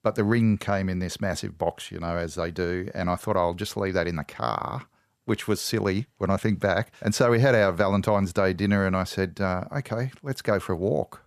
But the ring came in this massive box, you know, as they do. And I thought, I'll just leave that in the car, which was silly when I think back. And so we had our Valentine's Day dinner, and I said, uh, okay, let's go for a walk.